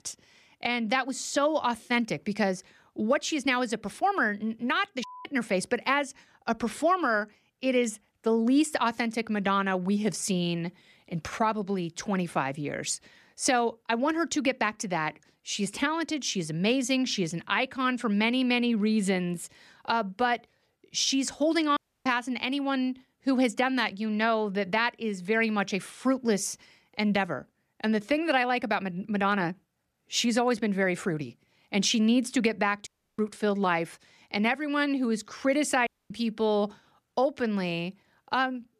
and that was so authentic because what she is now as a performer, n- not the shit in her face, but as a performer, it is the least authentic Madonna we have seen in probably twenty five years. So, I want her to get back to that. She's talented. She's amazing. She is an icon for many, many reasons. Uh, but she's holding on past. And anyone who has done that, you know that that is very much a fruitless endeavor. And the thing that I like about Ma- Madonna, she's always been very fruity. And she needs to get back to fruit filled life. And everyone who is criticizing people openly, um,